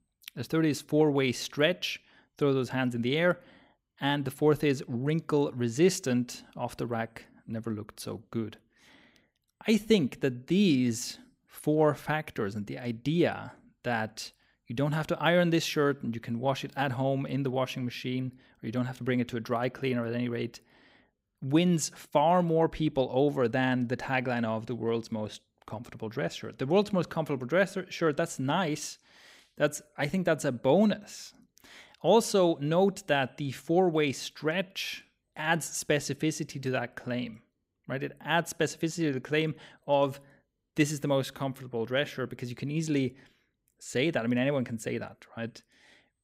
The third is four way stretch, throw those hands in the air. And the fourth is wrinkle resistant, off the rack, never looked so good. I think that these four factors and the idea that you don't have to iron this shirt, and you can wash it at home in the washing machine, or you don't have to bring it to a dry cleaner. At any rate, wins far more people over than the tagline of the world's most comfortable dress shirt. The world's most comfortable dress shirt—that's nice. That's—I think—that's a bonus. Also, note that the four-way stretch adds specificity to that claim. Right? It adds specificity to the claim of this is the most comfortable dress shirt because you can easily. Say that. I mean, anyone can say that, right?